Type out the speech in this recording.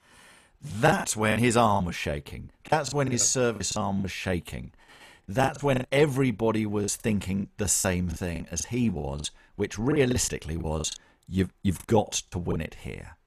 that's when his arm was shaking. That's when his yeah. service arm was shaking. That's when everybody was thinking the same thing as he was, which realistically was: "You've you've got to win it here.